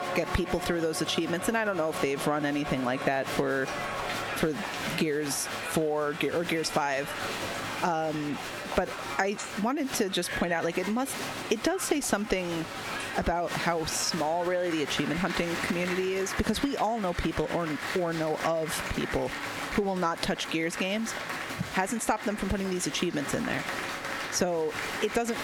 get people through those achievements and I don't know if they've run anything like that for for Gears 4 or, Ge- or Gears 5 um but I wanted to just point out like it must it does say something about how small really the achievement hunting community is because we all know people or or know of people who will not touch gears games hasn't stopped them from putting these achievements in there so it doesn't